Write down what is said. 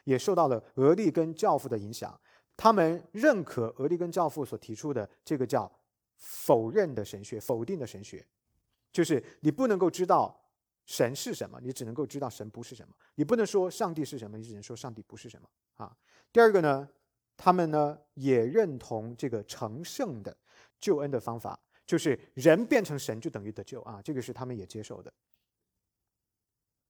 也受到了俄利根教父的影响。他们认可俄利根教父所提出的这个叫否认的神学、否定的神学，就是你不能够知道。神是什么？你只能够知道神不是什么，你不能说上帝是什么，你只能说上帝不是什么啊。第二个呢，他们呢也认同这个成圣的救恩的方法，就是人变成神就等于得救啊，这个是他们也接受的